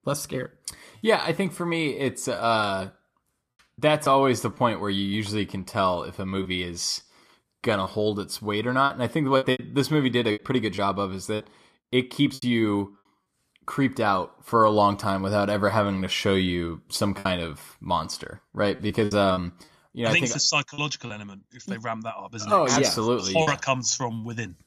less scared. Yeah, I think for me, it's uh, that's always the point where you usually can tell if a movie is. Gonna hold its weight or not, and I think what they this movie did a pretty good job of is that it keeps you creeped out for a long time without ever having to show you some kind of monster, right? Because, um, you know, I, I think it's think, a psychological element if they ramp that up, isn't oh, it? Oh, absolutely, horror yeah. comes from within,